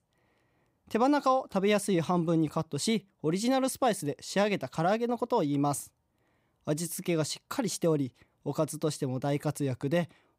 手羽中を食べやすい半分にカットしオリジナルスパイスで仕上げた唐揚げのことを言います味付けがしっかりしておりおかずとしても大活躍で